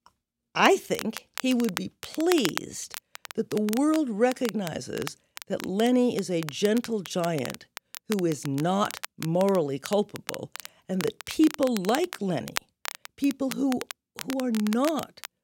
I think he would be pleased that the world recognizes. That Lenny is a gentle giant who is not morally culpable, and that people like Lenny, people who, who are not